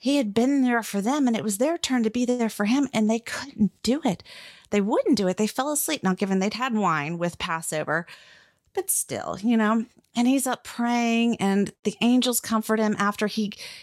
He had been there for them and it was their turn to be there for him and they couldn't do it. They wouldn't do it. They fell asleep, not given they'd had wine with Passover, but still, you know. And he's up praying and the angels comfort him after he